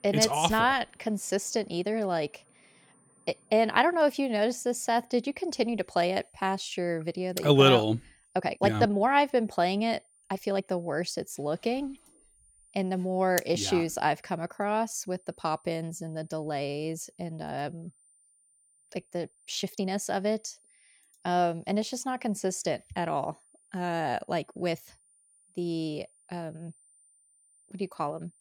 and it's, it's awful. not consistent either, like and i don't know if you noticed this seth did you continue to play it past your video that you a brought? little okay like yeah. the more i've been playing it i feel like the worse it's looking and the more issues yeah. i've come across with the pop-ins and the delays and um like the shiftiness of it um and it's just not consistent at all uh like with the um what do you call them